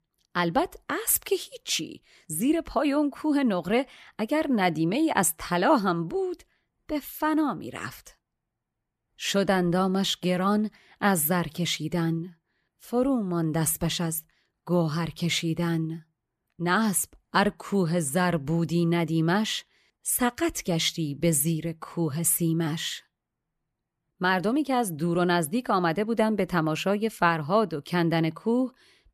البته اسب که هیچی زیر پای اون کوه نقره اگر ندیمه ای از طلا هم بود به فنا میرفت شدندامش گران از زر کشیدن فرومان دست از گوهر کشیدن نسب هر کوه زر بودی ندیمش سقط گشتی به زیر کوه سیمش مردمی که از دور و نزدیک آمده بودن به تماشای فرهاد و کندن کوه